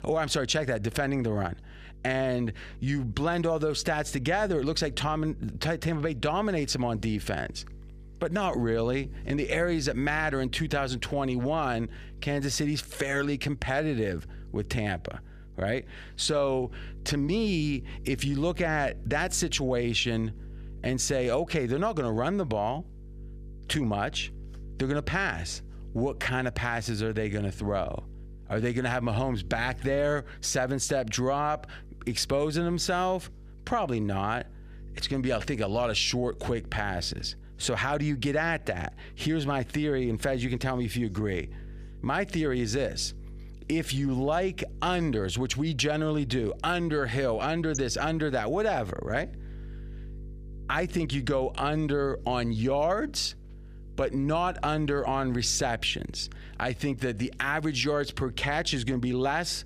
Oh, I'm sorry, check that defending the run. And you blend all those stats together, it looks like Tom, Tampa Bay dominates them on defense, but not really. In the areas that matter in 2021, Kansas City's fairly competitive with Tampa. Right? So to me, if you look at that situation and say, okay, they're not going to run the ball too much. They're going to pass. What kind of passes are they going to throw? Are they going to have Mahomes back there, seven step drop, exposing himself? Probably not. It's going to be, I think, a lot of short, quick passes. So, how do you get at that? Here's my theory, and fact, you can tell me if you agree. My theory is this. If you like unders, which we generally do, under Hill, under this, under that, whatever, right? I think you go under on yards, but not under on receptions. I think that the average yards per catch is going to be less